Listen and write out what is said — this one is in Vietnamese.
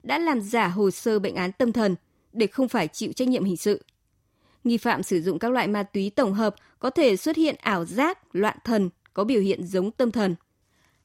đã làm giả hồ sơ bệnh án tâm thần để không phải chịu trách nhiệm hình sự nghi phạm sử dụng các loại ma túy tổng hợp có thể xuất hiện ảo giác, loạn thần có biểu hiện giống tâm thần.